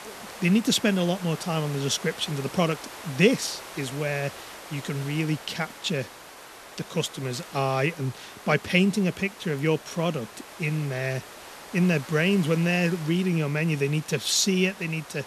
they need to spend a lot more time on the description to the product. This is where you can really capture the customer's eye and by painting a picture of your product in their in their brains when they're reading your menu, they need to see it they need to